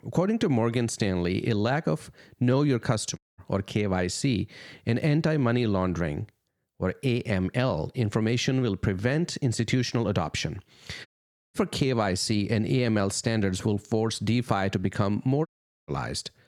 According to Morgan Stanley, a lack of Know Your Customer or KYC and Anti Money Laundering or AML information will prevent institutional adoption. for KYC and AML standards will force DeFi to become more centralized.